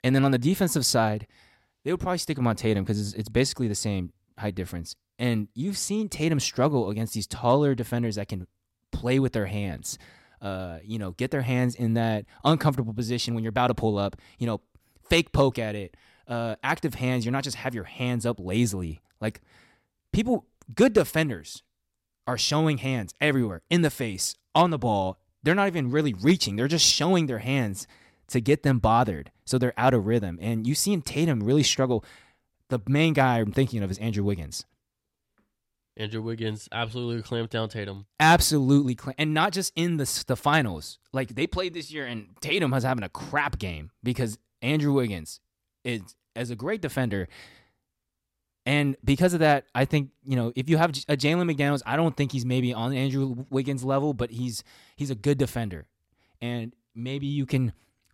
and then on the defensive side, they would probably stick him on Tatum because it's basically the same height difference. And you've seen Tatum struggle against these taller defenders that can play with their hands, uh, you know, get their hands in that uncomfortable position when you're about to pull up, you know, fake poke at it, uh, active hands. You're not just have your hands up lazily. Like people, good defenders are showing hands everywhere in the face on the ball. They're not even really reaching. They're just showing their hands to get them bothered. So they're out of rhythm. And you've seen Tatum really struggle. The main guy I'm thinking of is Andrew Wiggins. Andrew Wiggins absolutely clamped down Tatum. Absolutely cl- And not just in the, the finals. Like they played this year, and Tatum was having a crap game because Andrew Wiggins is as a great defender. And because of that, I think, you know, if you have a Jalen McDaniels, I don't think he's maybe on Andrew Wiggins level, but he's he's a good defender. And maybe you can